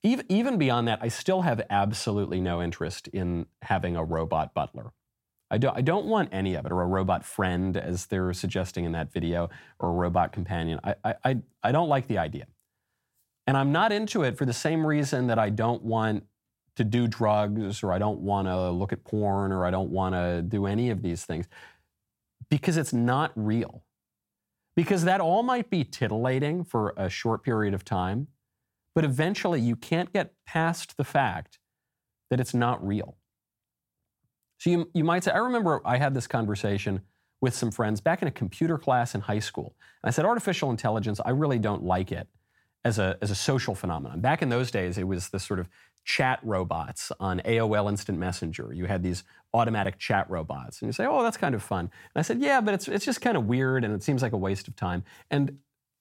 even beyond that i still have absolutely no interest in having a robot butler I don't, I don't want any of it, or a robot friend, as they're suggesting in that video, or a robot companion. I, I, I don't like the idea. And I'm not into it for the same reason that I don't want to do drugs, or I don't want to look at porn, or I don't want to do any of these things, because it's not real. Because that all might be titillating for a short period of time, but eventually you can't get past the fact that it's not real. So, you, you might say, I remember I had this conversation with some friends back in a computer class in high school. And I said, artificial intelligence, I really don't like it as a, as a social phenomenon. Back in those days, it was the sort of chat robots on AOL Instant Messenger. You had these automatic chat robots. And you say, oh, that's kind of fun. And I said, yeah, but it's, it's just kind of weird and it seems like a waste of time. And